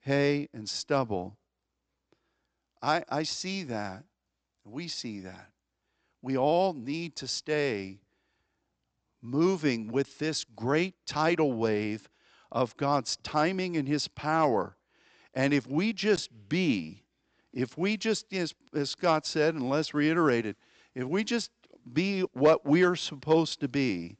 hay, and stubble. I I see that. We see that. We all need to stay moving with this great tidal wave of God's timing and his power. And if we just be, if we just as, as Scott said and let's reiterate it, if we just be what we're supposed to be,